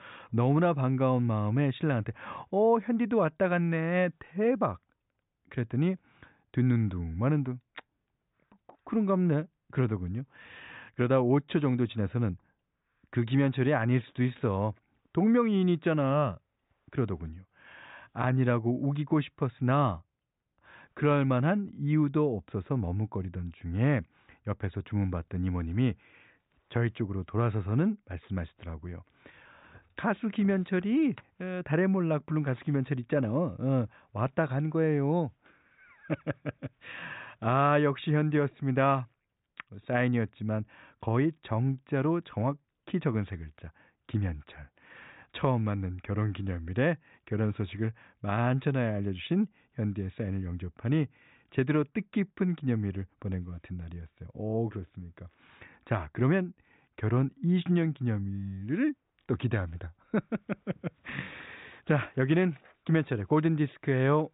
너무나 반가운 마음에 신랑한테, 어, 현디도 왔다 갔네. 대박. 그랬더니 듣는 둥, 마는 둥. 그런갑네 그러더군요 그러다 5초 정도 지나서는 그 김현철이 아닐 수도 있어 동명이인 이 있잖아 그러더군요 아니라고 우기고 싶었으나 그럴만한 이유도 없어서 머뭇거리던 중에 옆에서 주문 받던 이모님이 저희 쪽으로 돌아서서는 말씀하시더라고요 가수 김현철이 달에 몰락 불른 가수 김현철 있잖아 어. 왔다 간 거예요 아 역시 현디였습니다 사인이었지만 거의 정자로 정확히 적은 세 글자 김현철 처음 맞는 결혼기념일에 결혼 소식을 만천하에 알려주신 현디의 사인을 영접하니 제대로 뜻깊은 기념일을 보낸 것 같은 날이었어요 오 그렇습니까 자 그러면 결혼 20년 기념일을 또 기대합니다 자 여기는 김현철의 골든디스크에요